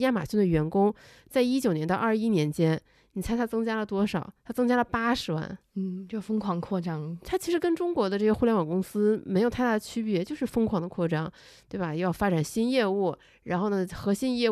亚马逊的员工在一九年到二一年间。你猜它增加了多少？它增加了八十万，嗯，就疯狂扩张。它其实跟中国的这些互联网公司没有太大的区别，就是疯狂的扩张，对吧？要发展新业务，然后呢，核心业